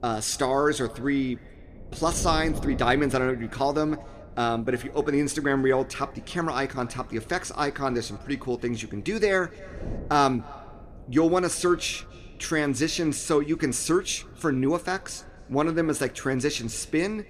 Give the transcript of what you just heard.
uh, stars or three plus signs three diamonds i don't know what you call them um, but if you open the instagram reel top the camera icon top the effects icon there's some pretty cool things you can do there um, you'll want to search transitions so you can search for new effects one of them is like transition spin